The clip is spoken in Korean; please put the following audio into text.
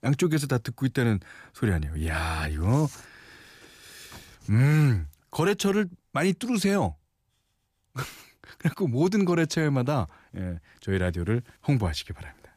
양쪽에서 다 듣고 있다는 소리 아니에요? 야 이거. 음 거래처를 많이 뚫으세요. 그리고 모든 거래처에마다. 예, 저희 라디오를 홍보하시기 바랍니다